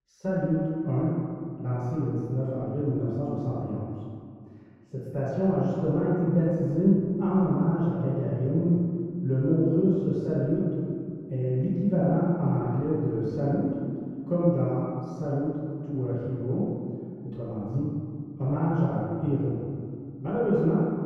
Salut 1, lancé le 19 avril 1971. Cette station a justement été baptisée en hommage à Gagarine. Le mot russe Salut est l'équivalent en anglais de salut comme dans Salute to a Hero, autrement dit hommage à un héros. Malheureusement,